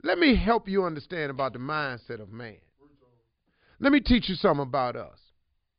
Let me help you understand about the mindset of man. Let me teach you something about us.